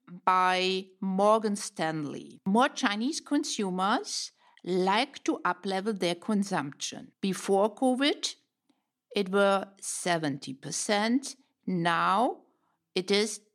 by Morgan Stanley. More Chinese consumers like to uplevel their consumption. Before COVID it were 70% now it is